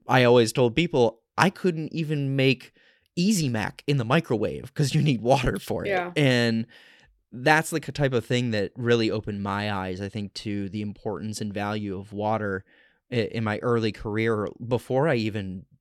I always told people i couldn't even make easy mac in the microwave because you need water for it yeah. and that's like a type of thing that really opened my eyes i think to the importance and value of water in my early career, before I even